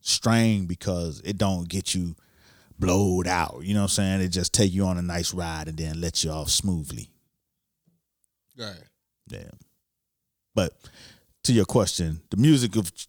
strain because it don't get you blowed out. You know what I'm saying? It just take you on a nice ride and then let you off smoothly. Right. Yeah. But to your question, the music of,